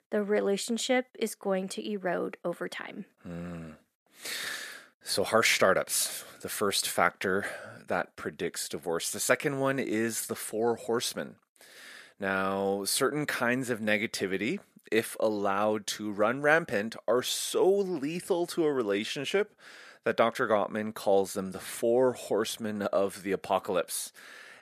the relationship is going to erode over time. Mm. So, harsh startups, the first factor that predicts divorce. The second one is the four horsemen. Now, certain kinds of negativity if allowed to run rampant are so lethal to a relationship that dr gottman calls them the four horsemen of the apocalypse